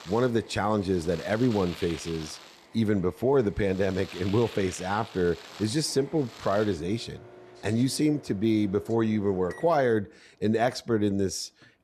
one of the challenges that everyone faces even before the pandemic and will face after is just simple prioritization and you seem to be before you even were acquired an expert in this